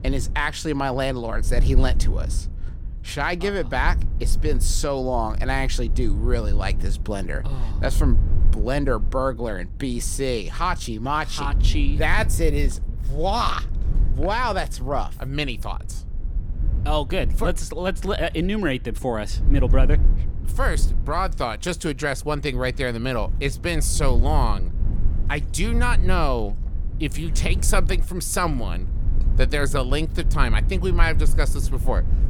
And it's actually my landlord's that he lent to us. Should I give uh-huh. it back? It's been so long, and I actually do really like this blender. Uh. That's from Blender Burglar in BC. Hachi, machi. Hachi. That's it. Is wow, wow, that's rough. I have many thoughts. Oh, good. For- let's let's enumerate them for us, middle brother. First, broad thought. Just to address one thing right there in the middle, it's been so long. I do not know if you take something from someone. That there's a length of time. I think we might have discussed this before.